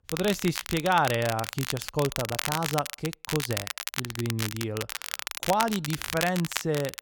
Potresti spiegare a chi ci ascolta da casa che cos'è il Green New Deal? Quali differenze